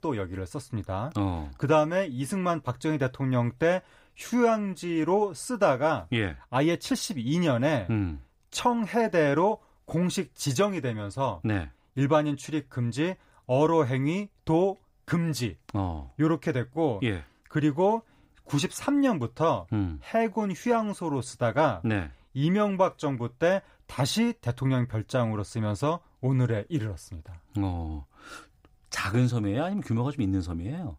여기를 썼습니다 어. 그 다음에 이승만 박정희 대통령 때 휴양지로 쓰다가 예. 아예 72년에 음. 청해대로 공식 지정이 되면서 네. 일반인 출입 금지 어로 행위도 금지. 어, 이렇게 됐고, 예. 그리고 93년부터 음. 해군 휴양소로 쓰다가, 네. 이명박 정부 때 다시 대통령 별장으로 쓰면서 오늘에 이르렀습니다. 어, 작은 섬이에요? 아니면 규모가 좀 있는 섬이에요?